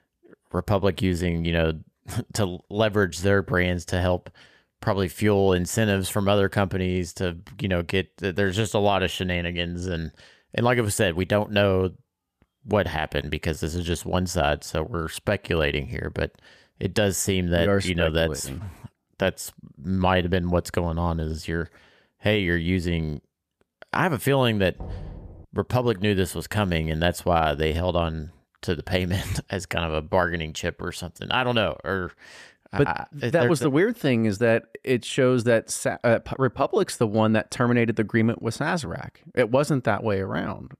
republic using you know to leverage their brands to help probably fuel incentives from other companies to, you know, get there's just a lot of shenanigans. And, and like I said, we don't know what happened because this is just one side. So we're speculating here, but it does seem that, you, you know, that's that's might have been what's going on is you're, hey, you're using, I have a feeling that Republic knew this was coming and that's why they held on to the payment as kind of a bargaining chip or something. I don't know. Or but uh, that was th- the weird thing is that it shows that Sa- uh, Republic's the one that terminated the agreement with Sazerac. It wasn't that way around.